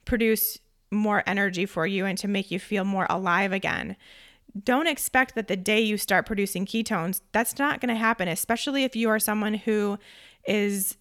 produce more energy for you and to make you feel more alive again don't expect that the day you start producing ketones that's not going to happen especially if you are someone who is